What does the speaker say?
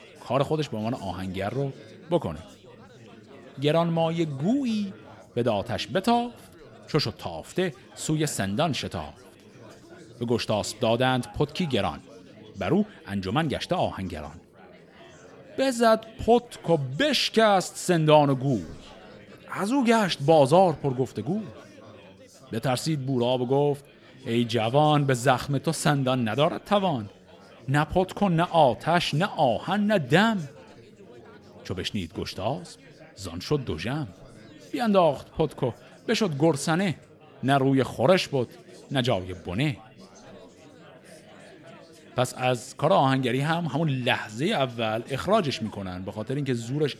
کار خودش به عنوان آهنگر رو بکنه گران مایه گویی به داتش دا بتافت چو تافته سوی سندان شتافت به گشتاسب دادند پتکی گران بر او انجمن گشته آهنگران بزد پتک و بشکست سندان و گوی از او گشت بازار پر گفته گوی به ترسید بورا گفت ای جوان به زخم تو سندان ندارد توان نه پتکو کن نه آتش نه آهن نه دم چو بشنید گشتاسب زان شد دو جم بیانداخت و بشد گرسنه نه روی خورش بود نه جای بنه پس از کار آهنگری هم همون لحظه اول اخراجش میکنن به خاطر اینکه زورش